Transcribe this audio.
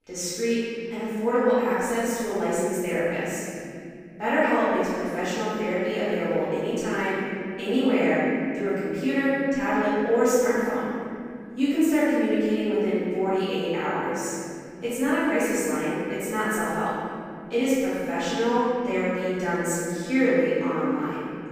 discreet, and affordable access to a licensed therapist. BetterHelp makes professional therapy available anytime, anywhere, through a computer, tablet, or smartphone. You can start communicating within 48 hours. It's not a crisis line, it's not self help. It is professional therapy done securely online.